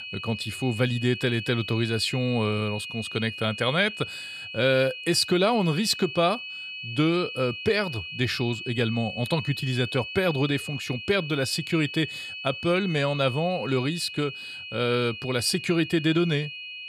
euh, quand il faut valider telle et telle autorisation euh, lorsqu'on se connecte à Internet. Euh, est-ce que là, on ne risque pas de euh, perdre des choses également en tant qu'utilisateur perdre des fonctions perdre de la sécurité Apple met en avant le risque euh, pour la sécurité des données